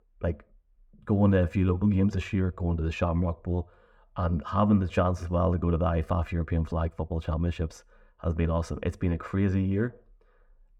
Like going to a few local games this year, going to the Shamrock Bowl and having the chance as well to go to the IFAF European Flag Football Championships has been awesome. It's been a crazy year.